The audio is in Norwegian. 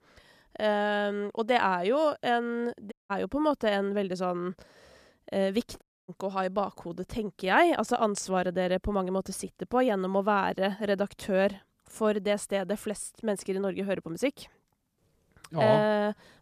og det det det? er jo på på på på en en måte en veldig sånn, uh, viktig tanke å å ha i i bakhodet, tenker tenker jeg. Jeg Altså ansvaret dere dere mange måter sitter på, gjennom å være redaktør for det stedet flest mennesker i Norge hører på musikk. Ja. Uh,